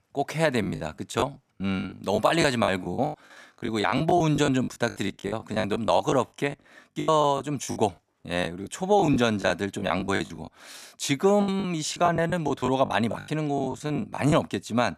꼭 해야 됩니다. 그쵸? 음, 너무 빨리 가지 말고. 그리고 양보운전 좀 부탁드릴게요. 그냥 좀 너그럽게 끼어 좀 주고. 예. 그리고 초보운전자들 좀 양보해 주고. 지금 이 시간에는 뭐 도로가 많이 막히는 곳은 많이 없겠지만,